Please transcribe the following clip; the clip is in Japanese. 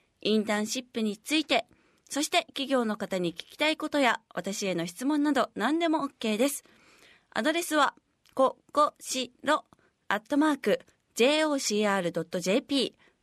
、インターンシップについて、そして企業の方に聞きたいことや、私への質問など、何でも OK です。アドレスは、こ、こ、し、ろ、アットマーク、jocr.jp